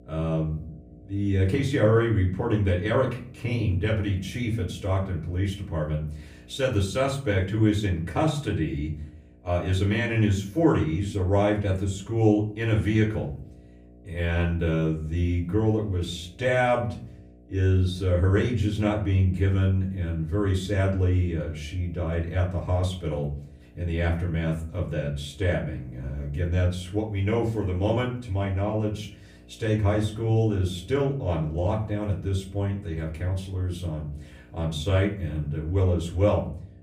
Um, the KCRA reporting that Eric Kane, deputy chief at Stockton Police Department, said the suspect, who is in custody, uh, is a man in his forties, arrived at the school in a vehicle, and uh, the girl that was stabbed. Is uh, her age is not being given, and very sadly uh, she died at the hospital in the aftermath of that stabbing. Uh, again, that's what we know for the moment. To my knowledge, Stag High School is still on lockdown at this point. They have counselors on on site and uh, will as well